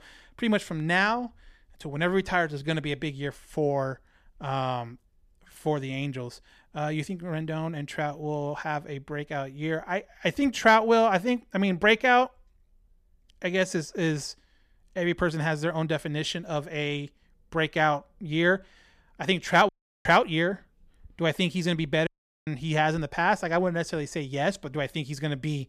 pretty much from now to whenever he retires, is going to be a big year for um, for the Angels. Uh You think Rendon and Trout will have a breakout year? I I think Trout will. I think I mean breakout. I guess is is. Every person has their own definition of a breakout year. I think Trout will Trout year. Do I think he's going to be better he has in the past? Like I wouldn't necessarily say yes, but do I think he's going to be